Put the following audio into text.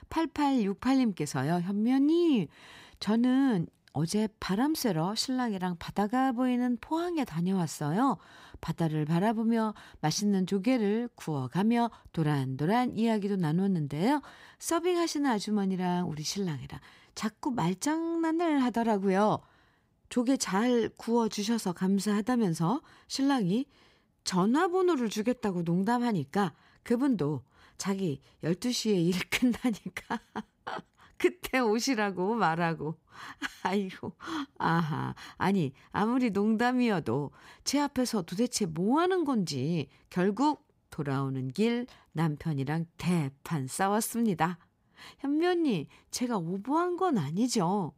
8868님께서요. 현면이 저는 어제 바람 쐬러 신랑이랑 바다가 보이는 포항에 다녀왔어요. 바다를 바라보며 맛있는 조개를 구워가며 도란도란 이야기도 나눴는데요. 서빙하시는 아주머니랑 우리 신랑이랑 자꾸 말장난을 하더라고요. 조개 잘 구워주셔서 감사하다면서 신랑이 전화번호를 주겠다고 농담하니까 그분도 자기 12시에 일 끝나니까. 그때 오시라고 말하고 아이고 아하 아니 아무리 농담이어도 제 앞에서 도대체 뭐하는 건지 결국 돌아오는 길 남편이랑 대판 싸웠습니다. 현미 언니 제가 오버한 건 아니죠.